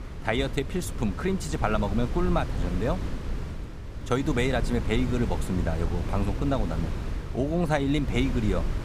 다이어트의 필수품 크림치즈 발라먹으면 꿀맛 하셨는데요 저희도 매일 아침에 베이글을 먹습니다 요거 방송 끝나고 나면 5041님 베이글이요